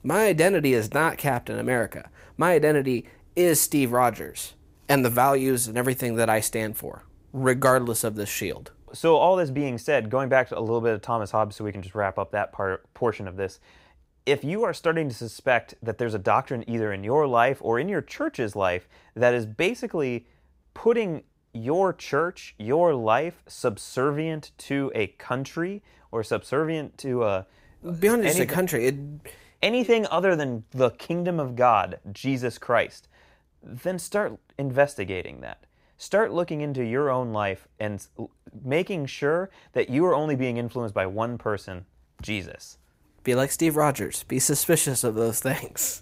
My identity is not Captain America. My identity is Steve Rogers, and the values and everything that I stand for, regardless of the shield." So, all this being said, going back to a little bit of Thomas Hobbes, so we can just wrap up that part portion of this. If you are starting to suspect that there's a doctrine either in your life or in your church's life that is basically putting your church, your life, subservient to a country or subservient to a. Beyond just a country. It... Anything other than the kingdom of God, Jesus Christ, then start investigating that. Start looking into your own life and making sure that you are only being influenced by one person, Jesus. Be like Steve Rogers. Be suspicious of those things.